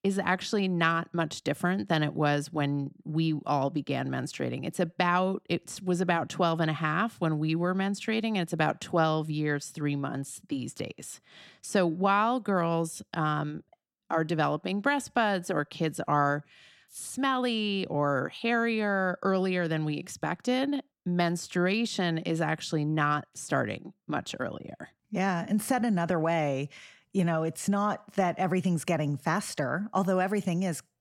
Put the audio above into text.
is actually not much different than it was when we all began menstruating. It's about It was about 12 and a half when we were menstruating, and it's about 12 years, three months these days. So while girls um, are developing breast buds or kids are smelly or hairier earlier than we expected, menstruation is actually not starting much earlier. Yeah, and said another way, you know, it's not that everything's getting faster, although everything is